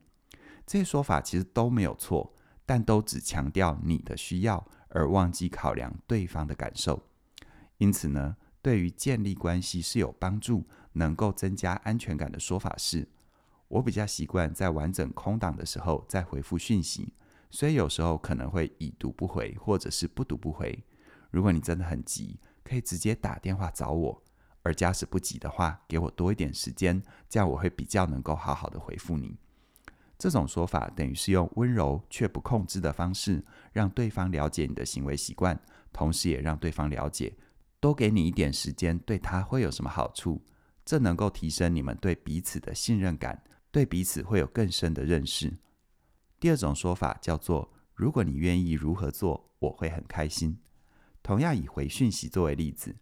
。这些说法其实都没有错，但都只强调你的需要，而忘记考量对方的感受。因此呢，对于建立关系是有帮助，能够增加安全感的说法是：我比较习惯在完整空档的时候再回复讯息，所以有时候可能会已读不回，或者是不读不回。如果你真的很急，可以直接打电话找我；而假使不急的话，给我多一点时间，这样我会比较能够好好的回复你。这种说法等于是用温柔却不控制的方式，让对方了解你的行为习惯，同时也让对方了解多给你一点时间对他会有什么好处。这能够提升你们对彼此的信任感，对彼此会有更深的认识。第二种说法叫做：“如果你愿意如何做，我会很开心。”同样以回讯息作为例子